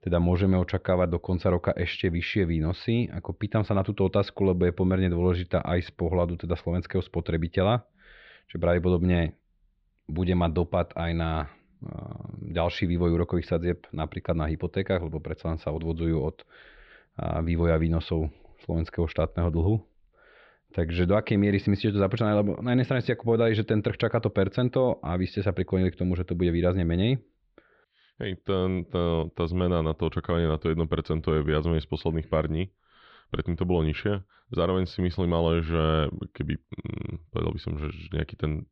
teda môžeme očakávať do konca roka ešte vyššie výnosy. Ako pýtam sa na túto otázku, lebo je pomerne dôležitá aj z pohľadu teda slovenského spotrebiteľa, že pravdepodobne bude mať dopad aj na ďalší vývoj úrokových sadzieb napríklad na hypotékach, lebo predsa len sa odvodzujú od vývoja výnosov slovenského štátneho dlhu, Takže do akej miery si myslíte, že to započítané? Lebo na jednej strane ste ako povedali, že ten trh čaká to percento a vy ste sa priklonili k tomu, že to bude výrazne menej. Hej, ten, to, tá, zmena na to očakávanie na to 1% je viac menej z posledných pár dní. Predtým to bolo nižšie. Zároveň si myslím ale, že keby, povedal by som, že nejaký ten